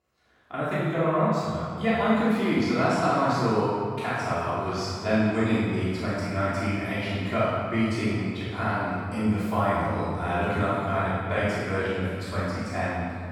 And I think we got our answer, Matt. Yeah, I'm confused. The last time I saw Qatar was them winning the 2019 Asian Cup, beating Japan in the final, uh, looking like a kind of beta version of 2010.